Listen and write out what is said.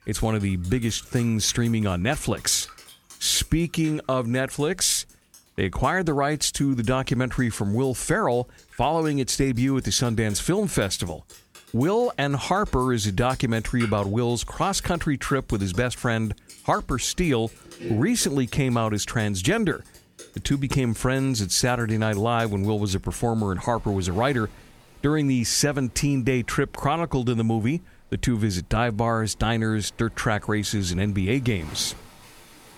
it's one of the biggest things streaming on Netflix. Speaking of Netflix. They acquired the rights to the documentary from Will Farrell following its debut at the Sundance Film Festival. Will and Harper is a documentary about Will's cross country trip with his best friend, Harper Steele, who recently came out as transgender. The two became friends at Saturday Night Live when Will was a performer and Harper was a writer. During the 17 day trip chronicled in the movie, the two visit dive bars, diners, dirt track races, and NBA games.